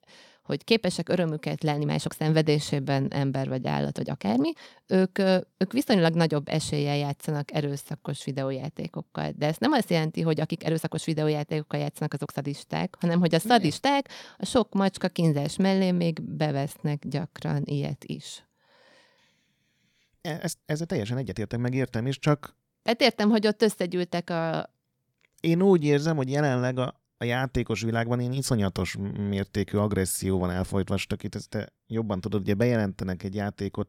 hogy, képesek örömüket lelni mások szenvedésében ember, vagy állat, vagy akármi, ők, ők viszonylag nagyobb eséllyel játszanak erőszakos videójátékokkal. De ez nem azt jelenti, hogy akik erőszakos videójátékokkal játszanak, azok szadisták, hanem, hogy a szadisták a sok macska kínzás mellé még bevesznek gyakran ilyet is ez, ezzel teljesen egyetértek, meg értem is, csak... Hát értem, hogy ott összegyűltek a... Én úgy érzem, hogy jelenleg a, a játékos világban én iszonyatos mértékű agresszió van itt ezt te jobban tudod, ugye bejelentenek egy